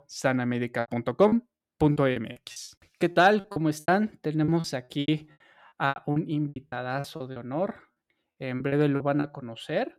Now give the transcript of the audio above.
¿Qué tal? ¿Cómo están? Tenemos aquí a un invitadazo de honor. En breve lo van a conocer